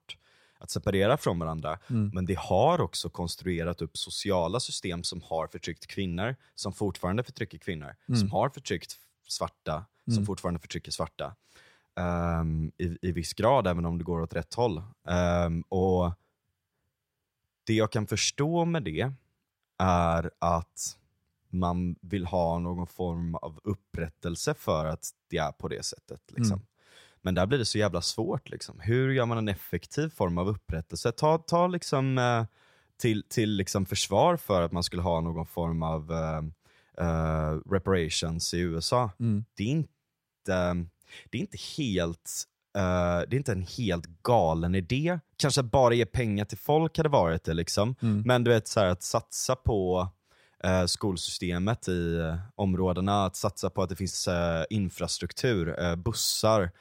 att separera från varandra. Mm. Men det har också konstruerat upp sociala system som har förtryckt kvinnor, som fortfarande förtrycker kvinnor, mm. som har förtryckt svarta, som mm. fortfarande förtrycker svarta. Um, i, i viss grad även om det går åt rätt håll. Um, och Det jag kan förstå med det är att man vill ha någon form av upprättelse för att det är på det sättet. Liksom. Mm. Men där blir det så jävla svårt. Liksom. Hur gör man en effektiv form av upprättelse? Ta, ta liksom, uh, till till liksom försvar för att man skulle ha någon form av uh, uh, reparations i USA. Mm. det är inte är uh, det är, inte helt, uh, det är inte en helt galen idé. Kanske att bara ge pengar till folk hade varit det. Liksom. Mm. Men du vet, så här, att satsa på uh, skolsystemet i uh, områdena, att satsa på att det finns uh, infrastruktur, uh, bussar